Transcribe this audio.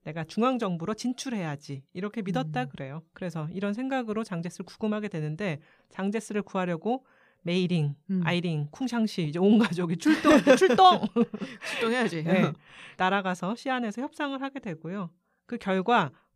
내가 중앙정부로 진출해야지 이렇게 믿었다 음. 그래요 그래서 이런 생각으로 장제스를 구금하게 되는데 장제스를 구하려고 메이링, 음. 아이링, 쿵샹시 이제 온 가족이 출동, 출동, 출동해야지. 예. 네. 네. 따라가서 시안에서 협상을 하게 되고요. 그 결과